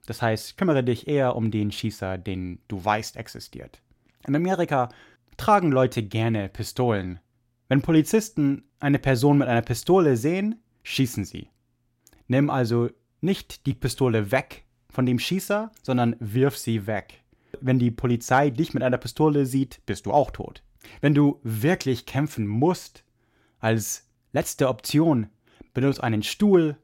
Das heißt, kümmere dich eher um den Schießer, den du weißt existiert. In Amerika tragen Leute gerne Pistolen. Wenn Polizisten eine Person mit einer Pistole sehen, schießen sie. Nimm also nicht die Pistole weg von dem Schießer, sondern wirf sie weg. Wenn die Polizei dich mit einer Pistole sieht, bist du auch tot. Wenn du wirklich kämpfen musst, als letzte Option, benutze einen Stuhl